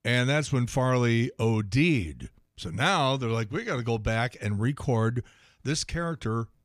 and that's when Farley OD'd. So now they're like, we got to go back and record this character